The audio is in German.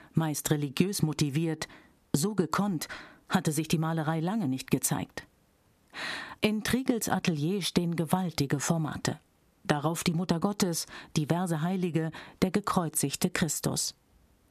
meist religiös motiviert, so gekonnt hatte sich die Malerei lange nicht gezeigt. In Trigels Atelier stehen gewaltige Formate. Darauf die Mutter Gottes, diverse Heilige, der gekreuzigte Christus.